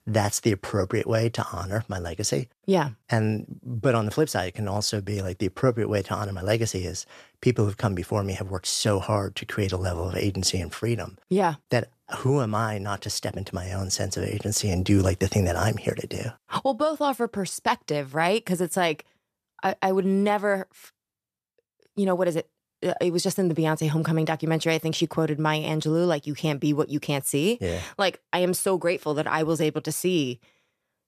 that's the appropriate way to honor my legacy. Yeah. And, but on the flip side, it can also be like, the appropriate way to honor my legacy is people who've come before me have worked so hard to create a level of agency and freedom. Yeah. That who am I not to step into my own sense of agency and do like the thing that I'm here to do? Well, both offer perspective, right? Cause it's like, I, I would never, you know, what is it? It was just in the Beyonce Homecoming documentary. I think she quoted Maya Angelou, like "You can't be what you can't see." Yeah. Like I am so grateful that I was able to see